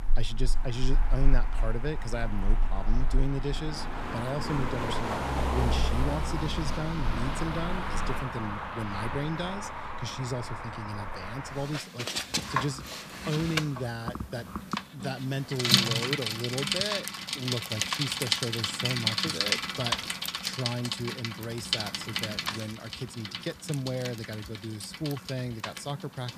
I should just I should just own that part of it cuz I have no problem with doing the dishes, but I also need to understand like when she wants the dishes done and needs them done is different than when my brain does cuz she's also thinking in advance of all these like so just owning that that that mental load a little bit look like she still shoulders so much of it but trying to embrace that so that when our kids need to get somewhere they got to go do a school thing they got soccer